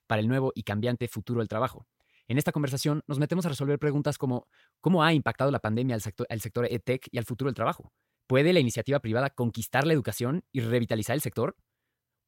para el nuevo y cambiante futuro del trabajo. En esta conversación nos metemos a resolver preguntas como ¿cómo ha impactado la pandemia al sector e-tech y al futuro del trabajo? ¿Puede la iniciativa privada conquistar la educación y revitalizar el sector?